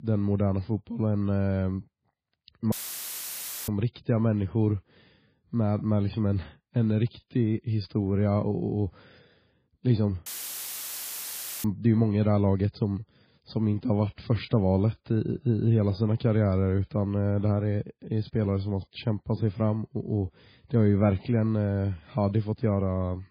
den moderna fotbollen. Man liksom riktiga människor med, med liksom en, en riktig historia. och, och Liksom, fram. Det är ju många i det här laget som, som inte har varit första valet i, i, i hela sina karriärer utan eh, det här är, är spelare som har fått kämpa sig fram och, och det har ju verkligen eh, Hadi fått göra.